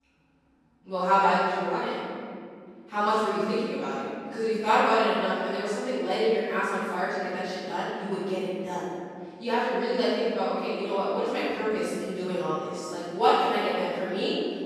Well, how bad did you want it? how much were you thinking about it because if you thought about it enough and there was something lighting your ass on fire to get that shit done you would get it done you have to really like think about okay you know what what is my purpose in doing all this like what can i get done for me